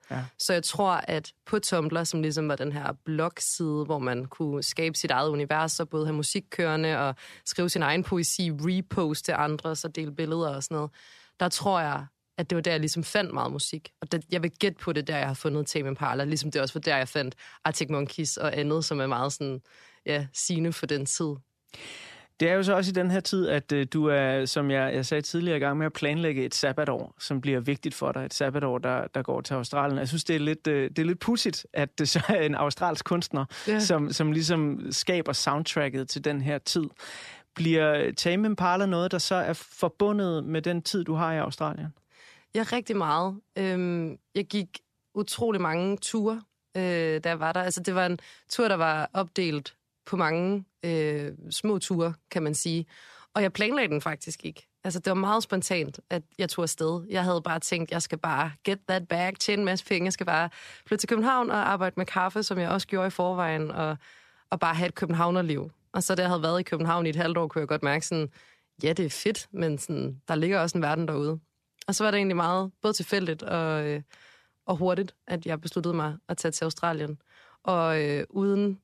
Så jeg tror, at på Tumblr, som ligesom var den her blogside, hvor man kunne skabe sit eget univers og både have musikkørende og skrive sin egen poesi, reposte til andre, så dele billeder og sådan noget, der tror jeg, at det var der jeg ligesom fandt meget musik, og det, jeg vil gætte på det, der jeg har fundet Tame parler ligesom det er også for der jeg fandt Arctic Monkeys og andet som er meget sådan ja sine for den tid. Det er jo så også i den her tid, at uh, du er som jeg, jeg sagde tidligere i gang med at planlægge et sabbatår, som bliver vigtigt for dig et sabbatår der, der går til Australien. Jeg synes det er lidt uh, det er lidt pusigt, at det så er en australsk kunstner, ja. som som ligesom skaber soundtracket til den her tid bliver Tame parler noget, der så er forbundet med den tid, du har i Australien? Jeg rigtig meget. Jeg gik utrolig mange ture, der var der. Altså, det var en tur, der var opdelt på mange små ture, kan man sige. Og jeg planlagde den faktisk ikke. Altså, det var meget spontant, at jeg tog afsted. Jeg havde bare tænkt, at jeg skal bare get that back, tjene en masse penge, jeg skal bare flytte til København og arbejde med kaffe, som jeg også gjorde i forvejen, og, og bare have et københavnerliv. Og så da jeg havde været i København i et halvt år, kunne jeg godt mærke sådan, ja, det er fedt, men sådan, der ligger også en verden derude. Og så var det egentlig meget, både tilfældigt og, øh, og hurtigt, at jeg besluttede mig at tage til Australien. Og øh, uden